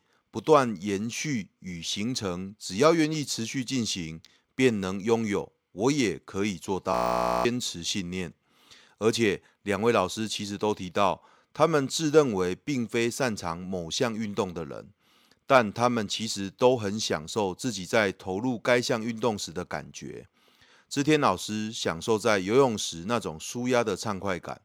不断延续与形成。只要愿意持续进行，便能拥有“我也可以做到坚持信念。而且，两位老师其实都提到。他们自认为并非擅长某项运动的人，但他们其实都很享受自己在投入该项运动时的感觉。知天老师享受在游泳时那种舒压的畅快感